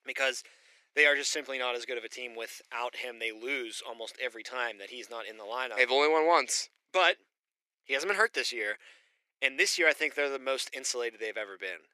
because they are just simply not as good of a team without him. They lose almost every time that he's not in the lineup. They've only won once. But he hasn't been hurt this year. And this year I think they're the most insulated they've ever been